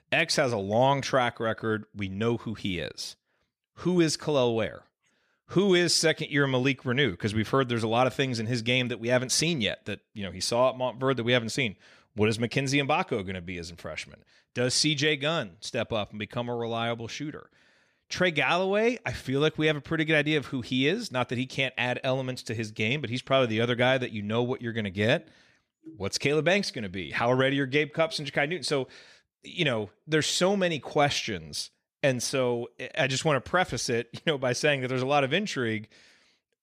X has a long track record. We know who he is. Who is Kalel Ware? Who is second year Malik Renew? Because we've heard there's a lot of things in his game that we haven't seen yet that, you know, he saw at Montverde that we haven't seen. What is McKenzie Mbako going to be as a freshman? Does CJ Gunn step up and become a reliable shooter? Trey Galloway, I feel like we have a pretty good idea of who he is. Not that he can't add elements to his game, but he's probably the other guy that you know what you're going to get. What's Caleb Banks going to be? How ready are Gabe Cups and Ja'Kai Newton? So, you know, there's so many questions, and so I just want to preface it, you know, by saying that there's a lot of intrigue.